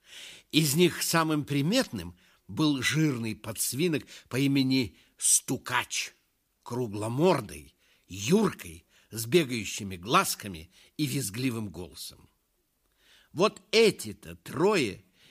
из них самым приметным был жирный подсвинок по имени стукач кругломордой юркой с бегающими глазками и визгливым голосом вот эти-то трое